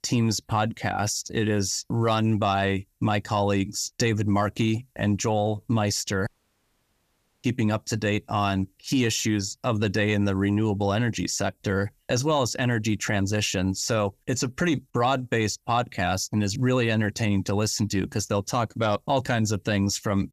Teams podcast it is run by my colleagues David Markey and Joel Meister keeping up to date on key issues of the day in the renewable energy sector as well as energy transition so it's a pretty broad based podcast and is really entertaining to listen to because they'll talk about all kinds of things from